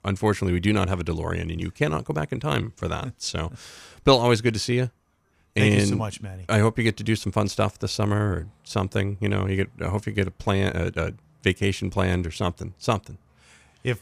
unfortunately we do not have a DeLorean and you cannot go back in time for that. So, Bill, always good to see you. Thank you so much, Manny. I hope you get to do some fun stuff this summer or something. You know, you get I hope you get a plan a, a vacation planned or something. Something. If